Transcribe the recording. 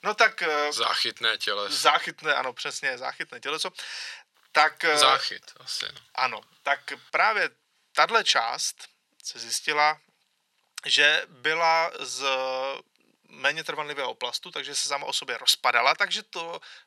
no tak... Záchytné těleso. Záchytné, ano, přesně, záchytné těleso. Tak Záchyt, asi. Ano. ano tak právě tahle část se zjistila, že byla z méně trvanlivého plastu, takže se sama o sobě rozpadala. Takže to